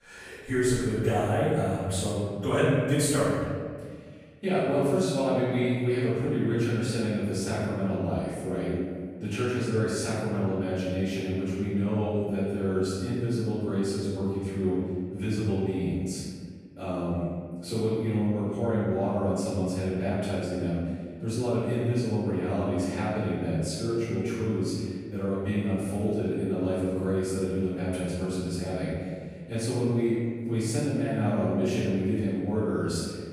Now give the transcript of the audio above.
Here's a good guy. Um, so go ahead and get started. Yeah. Well, first of all, I mean, we we have a pretty rich understanding of the sacramental life, right? The church has a very sacramental imagination in which we know that there's invisible graces working through visible means. Um, so when you know when we're pouring water on someone's head and baptizing them. There's a lot of invisible realities happening then, spiritual truths that are being unfolded in the life of grace that a newly baptized person is having. And so when we, we send a man out on mission and we give him orders,